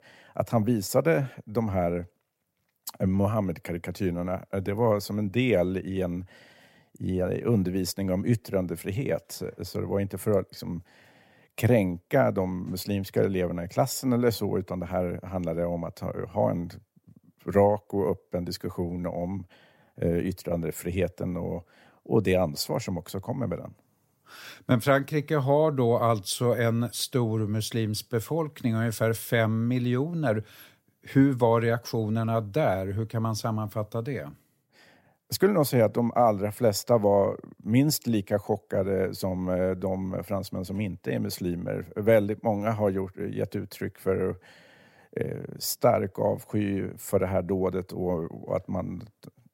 att han visade de här Mohammed-karikatyrerna det var som en del i en i undervisning om yttrandefrihet. Så det var inte för att liksom kränka de muslimska eleverna i klassen eller så, utan det här handlade om att ha en rak och öppen diskussion om yttrandefriheten och, och det ansvar som också kommer med den. Men Frankrike har då alltså en stor muslims befolkning, ungefär fem miljoner. Hur var reaktionerna där? Hur kan man sammanfatta det? Jag skulle nog säga att de allra flesta var minst lika chockade som de fransmän som inte är muslimer. Väldigt många har gjort, gett uttryck för stark avsky för det här dådet och att man